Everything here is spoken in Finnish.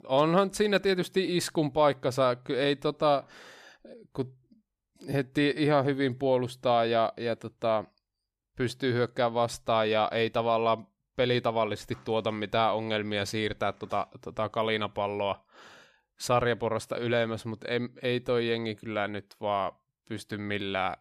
onhan siinä tietysti iskun paikkansa, ei tota, kun heti ihan hyvin puolustaa ja, ja tota, pystyy hyökkäämään vastaan ja ei tavallaan pelitavallisesti tuota mitään ongelmia siirtää tuota, tuota kalinapalloa sarjaporrasta ylemmäs, mutta ei, ei, toi jengi kyllä nyt vaan pysty millään,